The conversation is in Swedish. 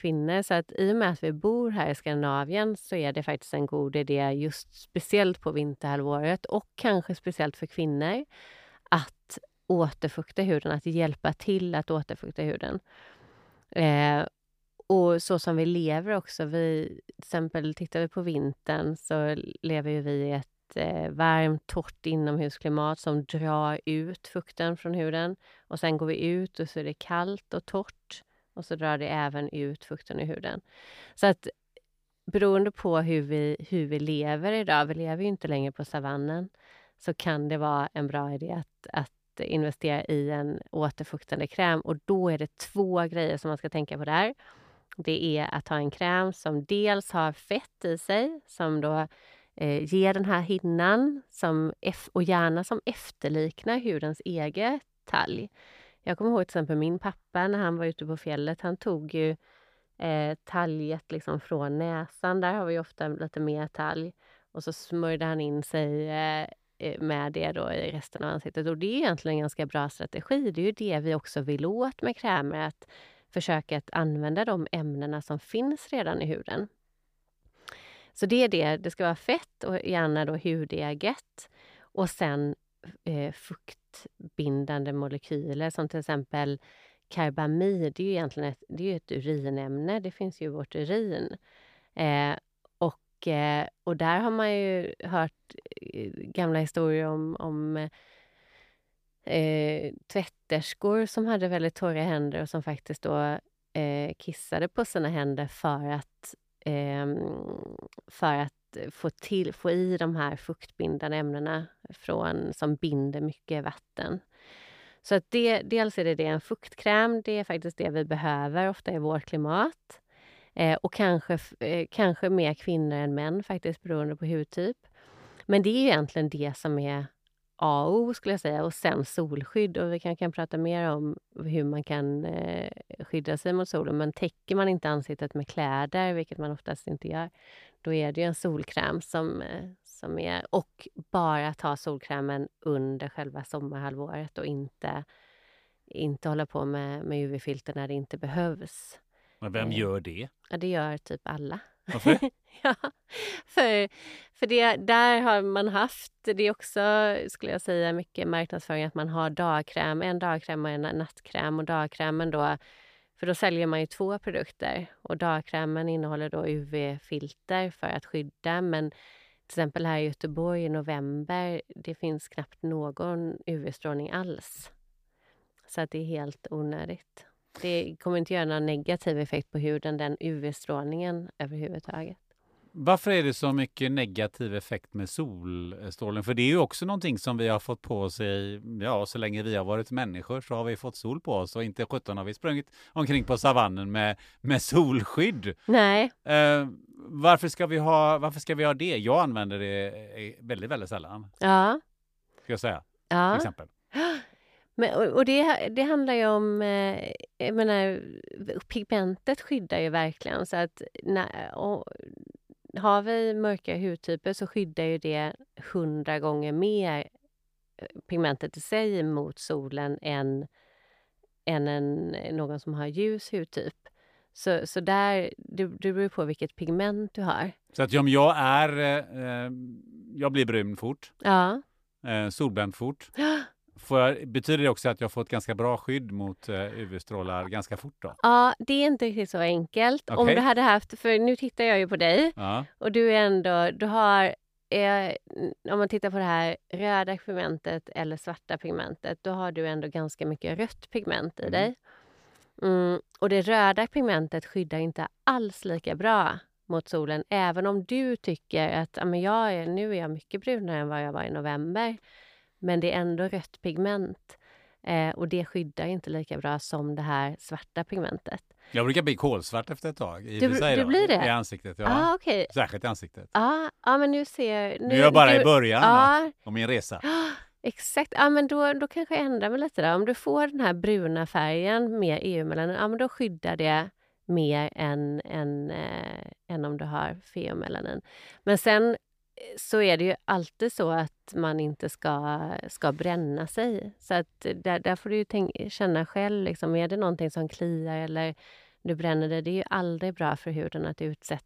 Så att I och med att vi bor här i Skandinavien så är det faktiskt en god idé just speciellt på vinterhalvåret, och kanske speciellt för kvinnor att återfukta huden, att hjälpa till att återfukta huden. Eh, och så som vi lever också... Vi, till exempel tittar vi på vintern så lever vi i ett eh, varmt, torrt inomhusklimat som drar ut fukten från huden. Och Sen går vi ut och så är det kallt och torrt och så drar det även ut fukten i huden. Så att, beroende på hur vi, hur vi lever idag... Vi lever ju inte längre på savannen. ...så kan det vara en bra idé att, att investera i en återfuktande kräm. Och Då är det två grejer som man ska tänka på där. Det är att ha en kräm som dels har fett i sig, som då eh, ger den här hinnan, som, och gärna som efterliknar hudens eget talg. Jag kommer ihåg till exempel min pappa när han var ute på fjället. Han tog ju eh, talget liksom från näsan, där har vi ofta lite mer talg, och så smörjde han in sig eh, med det då i resten av ansiktet. Och Det är egentligen en ganska bra strategi, det är ju det vi också vill åt med krämer försöka att använda de ämnena som finns redan i huden. Så det är det, det ska vara fett och gärna då hudägget Och sen eh, fuktbindande molekyler som till exempel karbamid, det är ju egentligen ett, det är ett urinämne, det finns ju i vårt urin. Eh, och, eh, och där har man ju hört gamla historier om, om Eh, tvätterskor som hade väldigt torra händer och som faktiskt då eh, kissade på sina händer för att, eh, för att få till, få i de här fuktbindande ämnena som binder mycket vatten. Så att det, dels är det en fuktkräm, det är faktiskt det vi behöver ofta i vårt klimat. Eh, och kanske, eh, kanske mer kvinnor än män faktiskt, beroende på hudtyp. Men det är ju egentligen det som är AO skulle jag säga och sen solskydd. och Vi kan, kan prata mer om hur man kan eh, skydda sig mot solen. Men täcker man inte ansiktet med kläder, vilket man oftast inte gör då är det ju en solkräm som, som är... Och bara ta solkrämen under själva sommarhalvåret och inte, inte hålla på med, med UV-filter när det inte behövs. Men Vem gör det? Ja, det gör typ alla. Varför Ja, för, för det, där har man haft... Det är också skulle jag säga, mycket marknadsföring att man har dagkräm, en dagkräm och en nattkräm. och dagkrämen då, för då säljer man ju två produkter. Och dagkrämen innehåller då UV-filter för att skydda, men till exempel här i Göteborg i november det finns knappt någon UV-strålning alls. Så att det är helt onödigt. Det kommer inte att göra någon negativ effekt på hur den UV-strålningen överhuvudtaget. Varför är det så mycket negativ effekt med solstrålning? För det är ju också någonting som vi har fått på oss, i, ja, så länge vi har varit människor så har vi fått sol på oss och inte sjutton har vi sprungit omkring på savannen med, med solskydd. Nej. Eh, varför, ska vi ha, varför ska vi ha det? Jag använder det väldigt, väldigt sällan. Ja. Ska jag säga. Ja. Till exempel. Men, och det, det handlar ju om... Jag menar, pigmentet skyddar ju verkligen. Så att, när, och, har vi mörka hudtyper så skyddar ju det hundra gånger mer pigmentet i sig mot solen än, än en, någon som har ljus hudtyp. Så, så du beror på vilket pigment du har. Så att om jag är... Eh, jag blir brun fort, ja. eh, solbränd fort. För, betyder det också att jag har fått ganska bra skydd mot UV-strålar ganska fort? då? Ja, det är inte riktigt så enkelt. Okay. om du hade haft, för Nu tittar jag ju på dig. Uh-huh. och du är ändå, du har är jag, Om man tittar på det här röda pigmentet eller svarta pigmentet, då har du ändå ganska mycket rött pigment i mm. dig. Mm, och Det röda pigmentet skyddar inte alls lika bra mot solen. Även om du tycker att ja, men jag är, nu är jag mycket brunare än vad jag var i november men det är ändå rött pigment eh, och det skyddar inte lika bra som det här svarta pigmentet. Jag brukar bli kolsvart efter ett tag i du, du blir då, det? i ansiktet. Ja. Ah, okay. Särskilt i ansiktet. Ah, ah, men nu, ser jag, nu, nu är jag bara du, i början om ah, ah, min resa. Ah, exakt. Ah, men då, då kanske jag ändrar mig lite. Då. Om du får den här bruna färgen med EU-melanin, ah, men då skyddar det mer än, än, eh, än om du har Men sen så är det ju alltid så att man inte ska, ska bränna sig. Så att där, där får du ju tänk, känna själv, liksom. är det någonting som kliar eller du bränner dig, det, det är ju aldrig bra för huden att